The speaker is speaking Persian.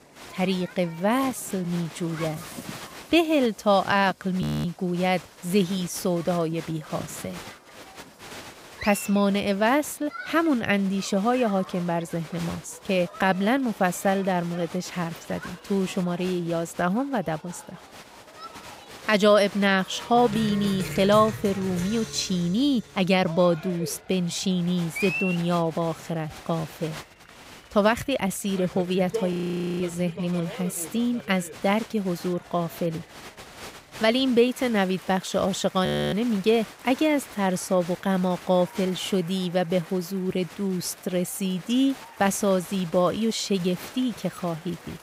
طریق وصل می جوید بهل تا عقل می گوید ذهی سودای بی حاصل پس مانع وصل همون اندیشه های حاکم بر ذهن ماست که قبلا مفصل در موردش حرف زدیم تو شماره یازدهم و دوازدهم عجائب نقش ها بینی خلاف رومی و چینی اگر با دوست بنشینی ز دنیا و آخرت قافل تا وقتی اسیر هویت های ذهنمون هستیم از درک حضور قافلیم ولی این بیت نوید بخش عاشقانه میگه اگه از ترساب و غما قافل شدی و به حضور دوست رسیدی بسا زیبایی و شگفتی که خواهی